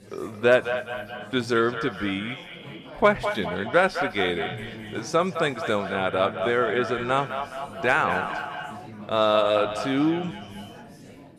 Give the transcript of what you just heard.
that deserve to be questioned or investigated. That some things don't add up. There is enough doubt. Uh, to